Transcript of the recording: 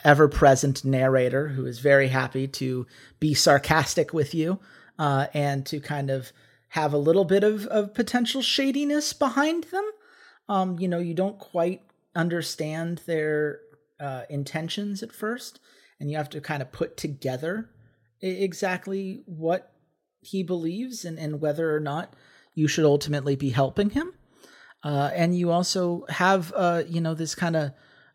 ever-present narrator who is very happy to be sarcastic with you uh, and to kind of have a little bit of, of potential shadiness behind them um, you know you don't quite understand their uh, intentions at first and you have to kind of put together I- exactly what he believes and, and whether or not you should ultimately be helping him uh, and you also have uh, you know this kind of